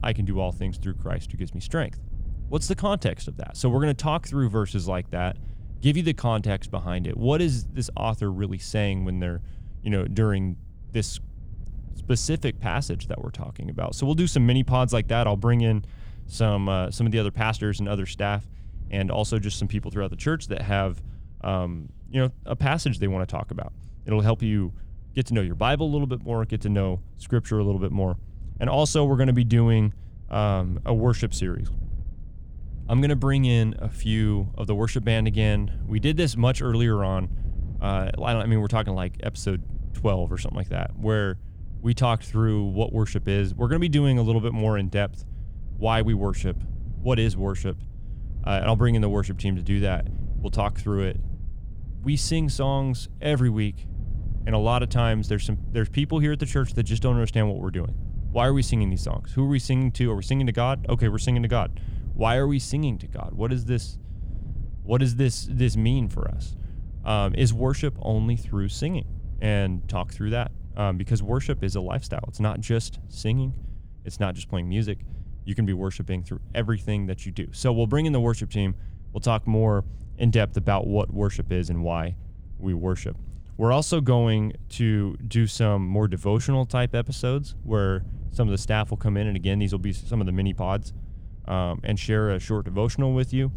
"I can do all things through Christ who gives me strength." What's the context of that? So we're going to talk through verses like that, give you the context behind it. What is this author really saying when they're, you know, during this? specific passage that we're talking about. So we'll do some mini pods like that. I'll bring in some uh, some of the other pastors and other staff and also just some people throughout the church that have um, you know, a passage they want to talk about. It'll help you get to know your Bible a little bit more, get to know scripture a little bit more. And also we're gonna be doing um a worship series. I'm gonna bring in a few of the worship band again. We did this much earlier on uh I mean we're talking like episode twelve or something like that where we talked through what worship is we're going to be doing a little bit more in depth why we worship what is worship uh, and i'll bring in the worship team to do that we'll talk through it we sing songs every week and a lot of times there's some there's people here at the church that just don't understand what we're doing why are we singing these songs who are we singing to are we singing to god okay we're singing to god why are we singing to god what is this what does this this mean for us um, is worship only through singing and talk through that um, because worship is a lifestyle it's not just singing it's not just playing music you can be worshiping through everything that you do so we'll bring in the worship team we'll talk more in depth about what worship is and why we worship we're also going to do some more devotional type episodes where some of the staff will come in and again these will be some of the mini pods um, and share a short devotional with you